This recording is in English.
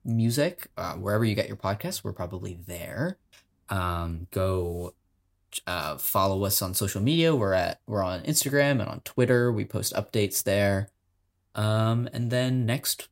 Music, uh, wherever you get your podcasts. We're probably there. Um, go uh, follow us on social media. We're at we're on Instagram and on Twitter. We post updates there um and then next